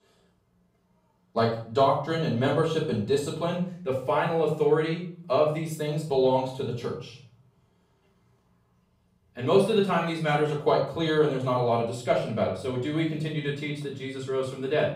Like doctrine and membership and discipline, the final authority of these things belongs to the church. And most of the time, these matters are quite clear and there's not a lot of discussion about it. So, do we continue to teach that Jesus rose from the dead?